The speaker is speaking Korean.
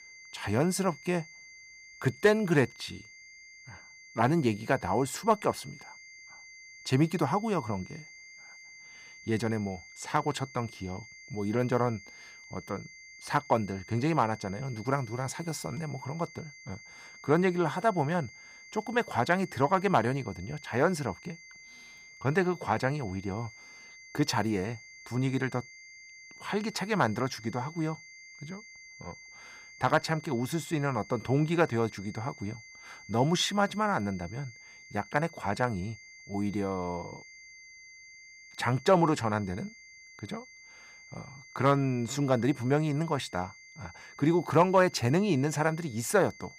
자연스럽게, 그땐 그랬지. 라는 얘기가 나올 수밖에 없습니다. 재밌기도 하고요, 그런 게. 예전에 뭐 사고 쳤던 기억, 뭐, 이런저런 어떤 사건들 굉장히 많았잖아요. 누구랑 누구랑 사귀었었네. 뭐, 그런 것들. 그런 얘기를 하다 보면 조금의 과장이 들어가게 마련이거든요. 자연스럽게. 그런데 그 과장이 오히려 그 자리에 분위기를 더 활기차게 만들어주기도 하고요. 그죠? 다 같이 함께 웃을 수 있는 어떤 동기가 되어주기도 하고요. 너무 심하지만 않는다면 약간의 과장이 오히려 장점으로 전환되는, 그죠? 어, 그런 순간들이 분명히 있는 것이다. 아, 그리고 그런 거에 재능이 있는 사람들이 있어요, 또.